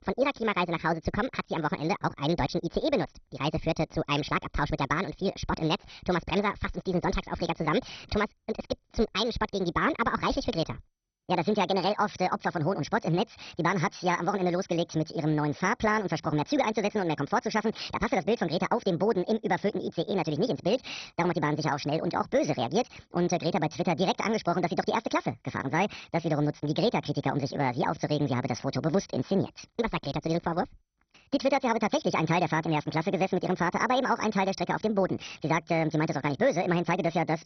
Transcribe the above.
von ihrer Klimareise nach Hause zu kommen, hat sie am Wochenende auch einen deutschen ICE benutzt. Die Reise führte zu einem Schlagabtausch mit der Bahn und viel Spott im Netz. Thomas Bremser fasst uns diesen Sonntagsaufreger zusammen. Thomas, und es gibt zum einen Spott gegen die Bahn, aber auch reichlich für Greta. Ja, das sind ja generell oft Opfer von Hohn und Spott im Netz. Die Bahn hat ja am Wochenende losgelegt mit ihrem neuen Fahrplan und versprochen, mehr Züge einzusetzen und mehr Komfort zu schaffen. Da passte das Bild von Greta auf dem Boden im überfüllten ICE natürlich nicht ins Bild. Darum hat die Bahn sicher auch schnell und auch böse reagiert und Greta bei Twitter direkt angesprochen, dass sie doch die erste Klasse gefahren sei. Das wiederum nutzten die Greta-Kritiker, um sich über sie aufzuregen. Sie habe das Foto bewusst inszeniert. Und was sagt Greta zu diesem Vorwurf? Die twittert, sie habe tatsächlich einen Teil der Fahrt in der ersten Klasse gesessen mit ihrem Vater, aber eben auch einen Teil der Strecke auf dem Boden. Sie sagt, sie meint es auch gar nicht böse, immerhin zeige das ja, dass